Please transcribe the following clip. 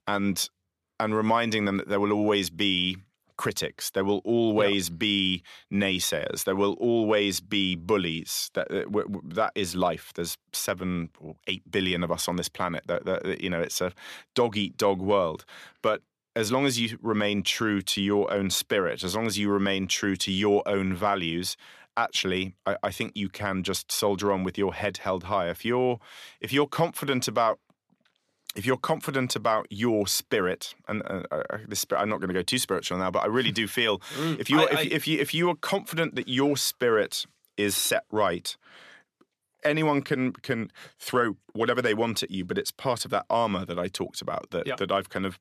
and and reminding them that there will always be critics there will always yeah. be naysayers there will always be bullies that, that that is life there's seven or eight billion of us on this planet that, that you know it's a dog eat dog world but as long as you remain true to your own spirit, as long as you remain true to your own values, actually, I, I think you can just soldier on with your head held high. If you're, if you're confident about, if you're confident about your spirit, and uh, uh, I'm not going to go too spiritual now, but I really do feel mm, if, I, if, I, if you if you, if you are confident that your spirit is set right anyone can can throw whatever they want at you but it's part of that armor that I talked about that, yeah. that I've kind of